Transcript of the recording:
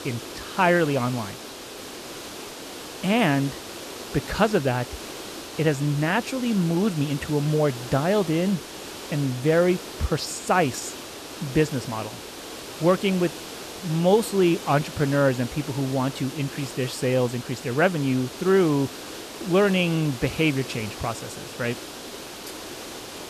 entirely online. And because of that, it has naturally moved me into a more dialed in and very precise business model, working with mostly entrepreneurs and people who want to increase their sales, increase their revenue through learning behavior change processes, right?